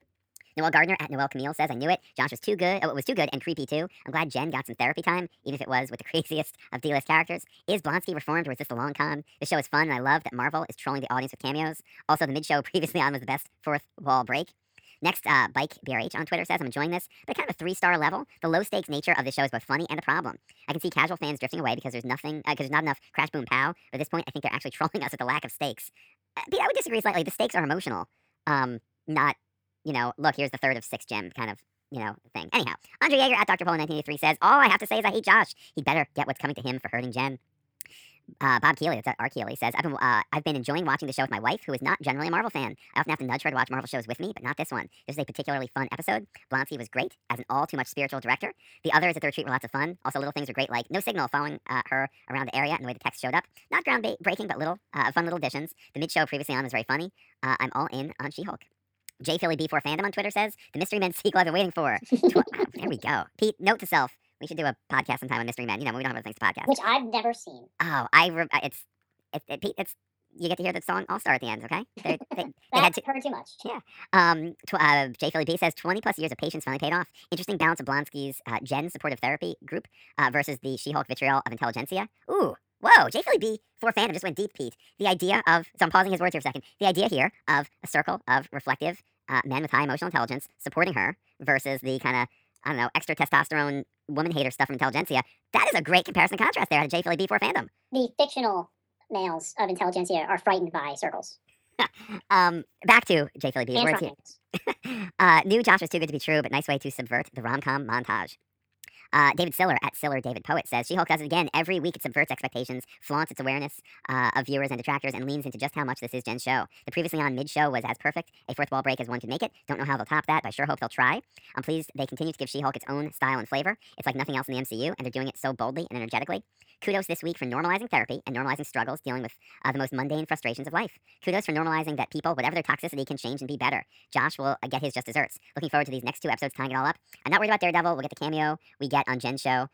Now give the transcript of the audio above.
noel gardner at noel camille says i knew it josh was too good oh, it was too good and creepy too i'm glad jen got some therapy time even if it was with the craziest of d-list characters is Blonsky reformed or is this the long con? This show is fun and I love that Marvel is trolling the audience with cameos. Also, the mid show previously on was the best fourth wall break. Next, uh, Bike BRH on Twitter says, I'm enjoying this, but at kind of a three star level, the low stakes nature of this show is both funny and a problem. I can see casual fans drifting away because there's nothing, because uh, there's not enough Crash Boom Pow. But at this point, I think they're actually trolling us with the lack of stakes. Uh, Pete, I would disagree slightly. The stakes are emotional. Um, not, you know, look, here's the third of six gem kind of, you know, thing. Anyhow, Andre Yeager at Dr. Polo 1983 says, All I have to say is I hate Josh. He'd better get what's coming to him for hurting Jen uh bob keely that's our keely says i've been uh i've been enjoying watching the show with my wife who is not generally a marvel fan i often have to nudge her to watch marvel shows with me but not this one this is a particularly fun episode blonsky was great as an all too much spiritual director the others at the retreat were lots of fun also little things were great like no signal following uh, her around the area and the way the text showed up not ground breaking, but little uh fun little additions. The mid show previously on was very funny. Uh, I'm all in on She Hulk. J Philly B4 fandom on Twitter says the Mystery Men sequel I've been waiting for. Tw- wow, there we go. Pete, note to self: we should do a podcast sometime on Mystery Men. You know, when we don't have other things to podcast. Which I've never seen. Oh, I, re- I it's it, it. Pete, it's you get to hear the song All Star at the end. Okay, They're, they. They that had to. I've heard too much. Yeah. Um, tw- uh, J Philly B says 20 plus years of patience finally paid off. Interesting balance of Blonsky's uh, gen supportive therapy group uh, versus the She Hulk vitriol of intelligentsia. Ooh, whoa. J Philly B for fandom just went deep, Pete. The idea of, so I'm pausing his words here for a second. The idea here of a circle of reflective uh, men with high emotional intelligence supporting her versus the kind of I don't know extra testosterone woman hater stuff from intelligentsia that is a great comparison and contrast there at a J Philly B for fandom. The fictional males of intelligentsia are frightened by circles. um back to J Philly B's and words Rock here. uh new Josh was too good to be true, but nice way to subvert the rom com montage. Uh, David Siller at Siller David Poet says, She Hulk does it again. Every week it subverts expectations, flaunts its awareness uh, of viewers and detractors, and leans into just how much this is Jen's show. The previously on mid show was as perfect a fourth wall break as one could make it. Don't know how they'll top that, but I sure hope they'll try. I'm pleased they continue to give She Hulk its own style and flavor. It's like nothing else in the MCU, and they're doing it so boldly and energetically. Kudos this week for normalizing therapy and normalizing struggles dealing with uh, the most mundane frustrations of life. Kudos for normalizing that people, whatever their toxicity, can change and be better. Josh will uh, get his just desserts. Looking forward to these next two episodes tying it all up. I'm not worried about Daredevil. We'll get the cameo we get on Jen's show.